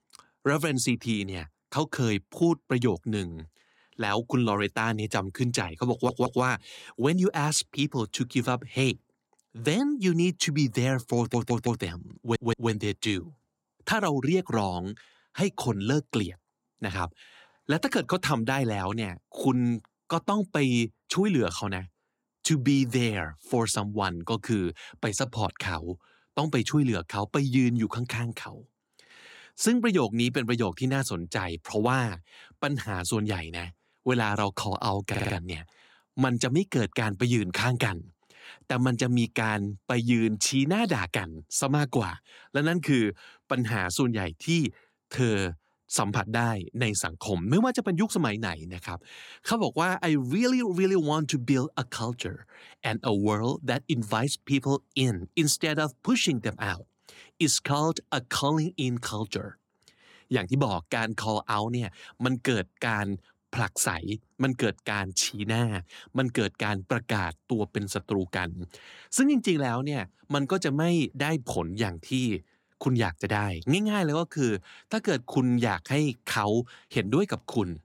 Reverend C.T. เนี่ยเขาเคยพูดประโยคหนึ่งแล้วคุณลอเรต้านี่ยจำขึ้นใจเขาบอกว่า When you ask people to give up hate, then you need to be there for them when they do. ถ้าเราเรียกร้องให้คนเลิกเกลียดน,นะครับและถ้าเกิดเขาทำได้แล้วเนี่ยคุณก็ต้องไปช่วยเหลือเขานะ To be there for someone ก็คือไปซัพพอร์ตเขาต้องไปช่วยเหลือเขาไปยืนอยู่ข้างๆเขาซึ่งประโยคนี้เป็นประโยคที่น่าสนใจเพราะว่าปัญหาส่วนใหญ่นะเวลาเราขอเอากันเนี่ยมันจะไม่เกิดการไปยืนข้างกันแต่มันจะมีการไปยืนชี้หน้าด่ากันซะมากกว่าและนั่นคือปัญหาส่วนใหญ่ที่เธอสัมผัสได้ในสังคมไม่ว่าจะเป็นยุคสมัยไหนนะครับเขาบอกว่า I really really want to build a culture and a world that invites people in instead of pushing them out is called a calling in culture อย่างที่บอกการ call out เนี่ยมันเกิดการผลักไสมันเกิดการชี้หน้ามันเกิดการประกาศตัวเป็นศัตรูกันซึ่งจริงๆแล้วเนี่ยมันก็จะไม่ได้ผลอย่างที่คุณอยากจะได้ง่ายๆเลยก็คือถ้าเกิดคุณอยากให้เขาเห็นด้วยกับคุณ